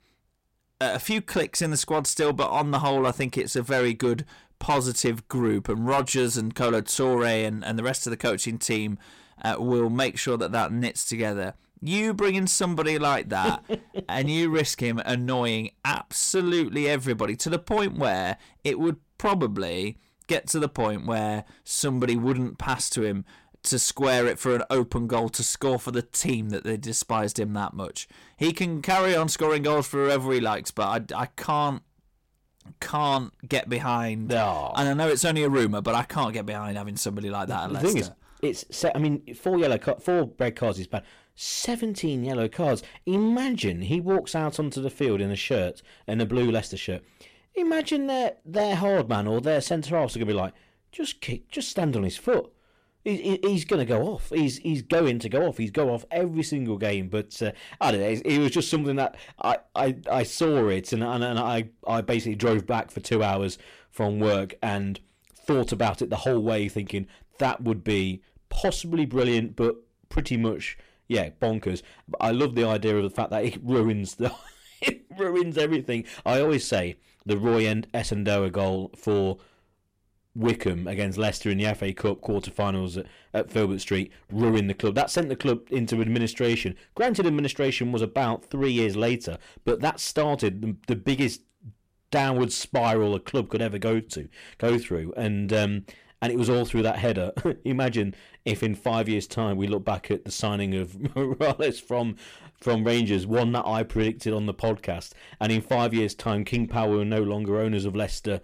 a few clicks in the squad still but on the whole I think it's a very good positive group and rogers and Colo Torre and, and the rest of the coaching team uh, will make sure that that knits together you bring in somebody like that and you risk him annoying absolutely everybody to the point where it would probably get to the point where somebody wouldn't pass to him to square it for an open goal to score for the team that they despised him that much. he can carry on scoring goals for whoever he likes but I, I can't can't get behind oh. and i know it's only a rumor but i can't get behind having somebody like that i think it's set i mean four yellow four red cards is bad. Seventeen yellow cards. Imagine he walks out onto the field in a shirt and a blue Leicester shirt. Imagine their their hard man or their centre half are gonna be like, just kick, just stand on his foot. He's he, he's gonna go off. He's he's going to go off. He's go off every single game. But uh, I don't know. It was just something that I, I I saw it and and and I I basically drove back for two hours from work and thought about it the whole way, thinking that would be possibly brilliant, but pretty much yeah bonkers but i love the idea of the fact that it ruins the it ruins everything i always say the roy end sandoa goal for wickham against Leicester in the fa cup quarterfinals finals at filbert street ruined the club that sent the club into administration granted administration was about 3 years later but that started the, the biggest downward spiral a club could ever go to go through and um, and it was all through that header. Imagine if, in five years' time, we look back at the signing of Morales from from Rangers, one that I predicted on the podcast. And in five years' time, King Power were no longer owners of Leicester,